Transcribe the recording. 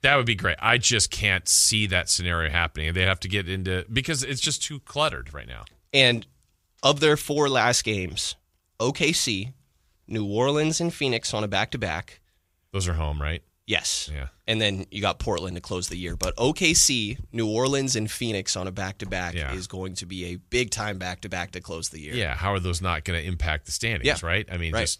that would be great i just can't see that scenario happening they have to get into because it's just too cluttered right now and of their four last games okc new orleans and phoenix on a back-to-back those are home right yes Yeah. and then you got portland to close the year but okc new orleans and phoenix on a back-to-back yeah. is going to be a big time back-to-back to close the year yeah how are those not going to impact the standings yeah. right i mean right.